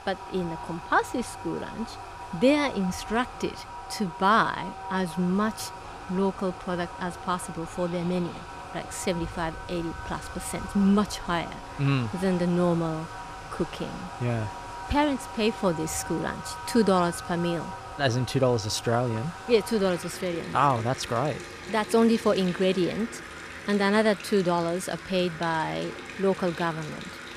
But in a compulsive school lunch, they are instructed to buy as much local product as possible for their menu, like 75, 80 plus percent. It's much higher mm. than the normal cooking. Yeah, Parents pay for this school lunch, $2 per meal. As in $2 Australian? Yeah, $2 Australian. Oh, that's great. That's only for ingredient. And another $2 are paid by local government.